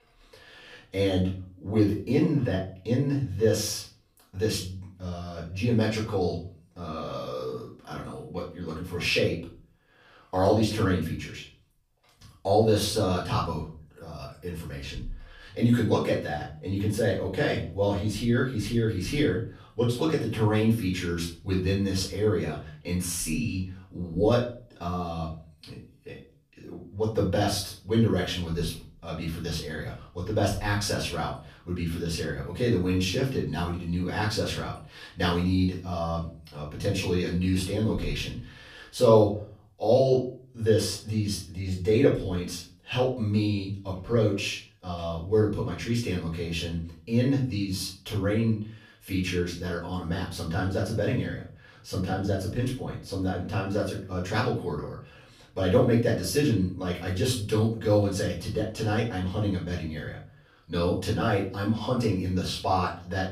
And within that in this this uh, geometrical uh I don't know what you're looking for, shape are all these terrain features all this uh, topo uh, information and you can look at that and you can say okay well he's here he's here he's here let's look at the terrain features within this area and see what uh, what the best wind direction would this uh, be for this area what the best access route would be for this area okay the wind shifted now we need a new access route now we need uh, uh, potentially a new stand location so all this these these data points help me approach uh, where to put my tree stand location in these terrain features that are on a map sometimes that's a bedding area sometimes that's a pinch point sometimes that's a, a travel corridor but i don't make that decision like i just don't go and say tonight i'm hunting a bedding area no tonight i'm hunting in the spot that